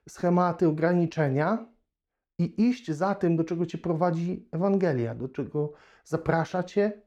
schematy, ograniczenia i iść za tym, do czego Cię prowadzi Ewangelia, do czego zaprasza Cię